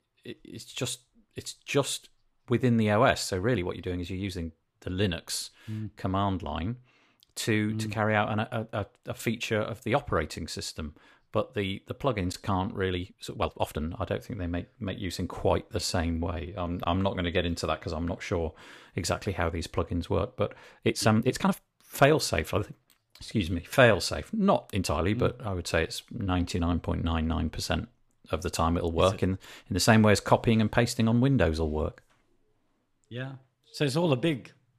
it, it's just it's just within the OS. So, really, what you're doing is you're using the Linux mm. command line to, mm. to carry out an, a, a feature of the operating system. But the, the plugins can't really, well, often, I don't think they make, make use in quite the same way. I'm, I'm not going to get into that because I'm not sure exactly how these plugins work. But it's, yeah. um, it's kind of fail safe. Excuse me, fail safe. Not entirely, mm. but I would say it's 99.99%. Of the time it'll work it- in, in the same way as copying and pasting on Windows will work. Yeah. So it's all a big